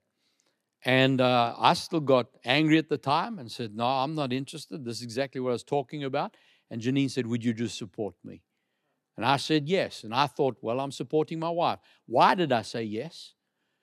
And uh, I still got angry at the time and said, no, I'm not interested. This is exactly what I was talking about and Janine said would you just support me and i said yes and i thought well i'm supporting my wife why did i say yes